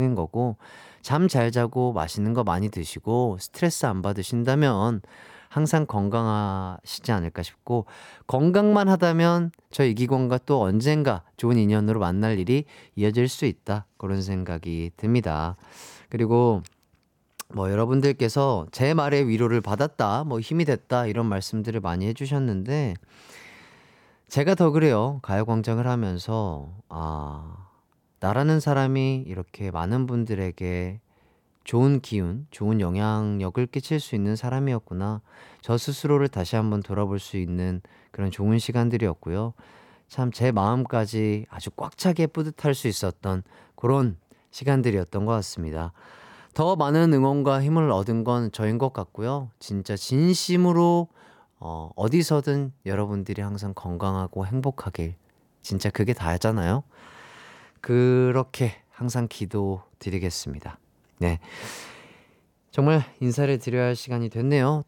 거고, 잠잘 자고 맛있는 거 많이 드시고, 스트레스 안 받으신다면, 항상 건강하시지 않을까 싶고 건강만 하다면 저이 기관과 또 언젠가 좋은 인연으로 만날 일이 이어질 수 있다 그런 생각이 듭니다 그리고 뭐 여러분들께서 제 말에 위로를 받았다 뭐 힘이 됐다 이런 말씀들을 많이 해주셨는데 제가 더 그래요 가요광장을 하면서 아~ 나라는 사람이 이렇게 많은 분들에게 좋은 기운, 좋은 영향력을 끼칠 수 있는 사람이었구나. 저 스스로를 다시 한번 돌아볼 수 있는 그런 좋은 시간들이었고요. 참제 마음까지 아주 꽉 차게 뿌듯할 수 있었던 그런 시간들이었던 것 같습니다. 더 많은 응원과 힘을 얻은 건 저인 것 같고요. 진짜 진심으로 어디서든 여러분들이 항상 건강하고 행복하길 진짜 그게 다잖아요. 그렇게 항상 기도드리겠습니다. 네, 정말 인사를 드려야 할 시간이 됐네요.